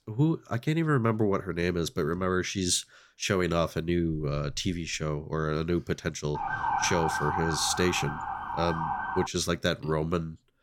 who i can't even remember what her name is but remember she's showing off a new uh, tv show or a new potential show for his station um which is like that roman